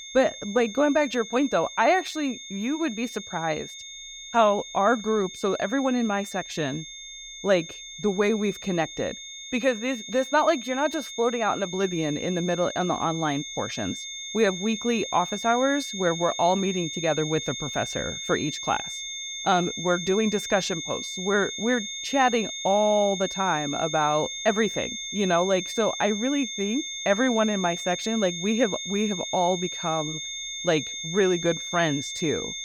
But like going back to your point though, I actually, you would be surprised how our group, so everyone in my section, like the way we've connected, because this, this not like you're not just floating out in oblivion in the middle on the online portions. We have weekly office hours where we're all meeting together with the professor for each class. Um, we're doing discussion posts. we're we're chatting all the time about everything, you know, like so I really think everyone in my section, like we have we have all become like really good friends too.